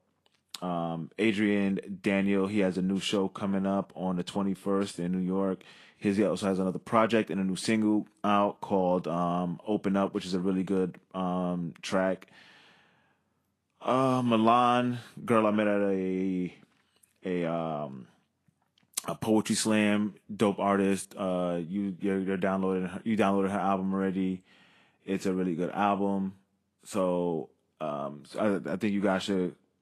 um, Adrian Daniel, he has a new show coming up on the twenty first in New York. His, he also has another project and a new single out called um, "Open Up," which is a really good um, track. Uh, Milan girl, I met at a a um, a poetry slam. Dope artist, uh, you you you're you downloaded her album already. It's a really good album. So um, I, I think you guys should